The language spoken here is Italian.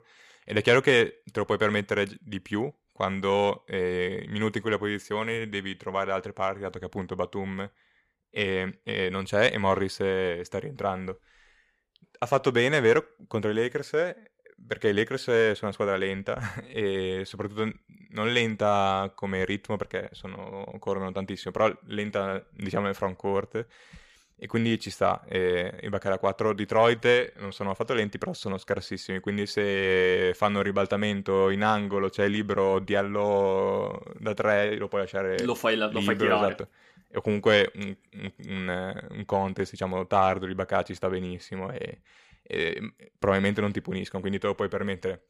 ed è chiaro che te lo puoi permettere di più quando eh, i minuti in quella posizione devi trovare altre parti, dato che appunto Batum... E, e non c'è e Morris sta rientrando ha fatto bene, vero, contro i Lakers perché i Lakers sono una squadra lenta e soprattutto non lenta come ritmo perché sono, corrono tantissimo però lenta diciamo nel corte. e quindi ci sta i Baccarat 4 Detroit non sono affatto lenti però sono scarsissimi quindi se fanno un ribaltamento in angolo, c'è cioè Libro allo da 3 lo puoi lasciare lo fai, lo fai tirare esatto o comunque un, un, un contest, diciamo, tardo, il di Bacà ci sta benissimo e, e probabilmente non ti puniscono, quindi te lo puoi permettere.